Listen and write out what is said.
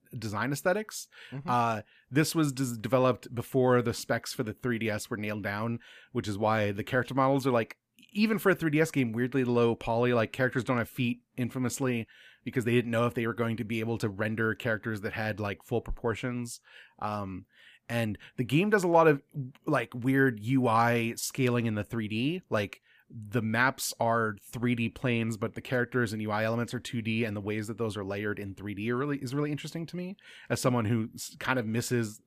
design aesthetics. Mm-hmm. Uh, this was d- developed before the specs for the 3DS were nailed down, which is why the character models are like, even for a 3DS game, weirdly low poly. Like, characters don't have feet, infamously, because they didn't know if they were going to be able to render characters that had like full proportions. Um, and the game does a lot of like weird UI scaling in the 3D. Like, the maps are 3d planes but the characters and ui elements are 2d and the ways that those are layered in 3d are really, is really interesting to me as someone who kind of misses